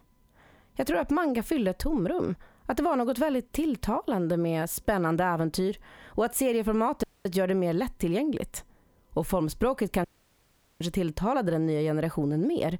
Jag tror att manga fyllde ett tomrum. Att det var något väldigt tilltalande med spännande äventyr och att serieformatet gör det mer lättillgängligt. Och formspråket kanske tilltalade den nya generationen mer.